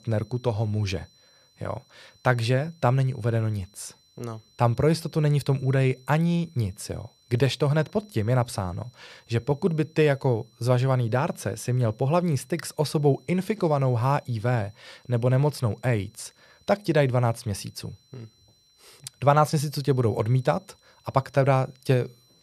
toho muže, jo? takže tam není uvedeno nic. No. Tam pro jistotu není v tom údaji ani nic. Jo. Kdežto hned pod tím je napsáno, že pokud by ty jako zvažovaný dárce si měl pohlavní styk s osobou infikovanou HIV nebo nemocnou AIDS, tak ti dají 12 měsíců. Hmm. 12 měsíců tě budou odmítat a pak teda tě